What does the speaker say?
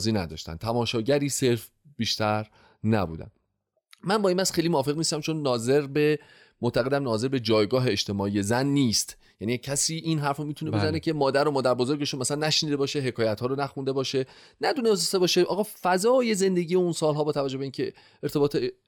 نداشتن تماشاگری صرف بیشتر نبودن من با این مسئله خیلی موافق نیستم چون ناظر به معتقدم ناظر به جایگاه اجتماعی زن نیست یعنی کسی این حرف رو میتونه بزنه که مادر و مادر بزرگش مثلا نشنیده باشه حکایت ها رو نخونده باشه ندونه باشه آقا فضای زندگی اون سال ها با توجه به اینکه ارتباط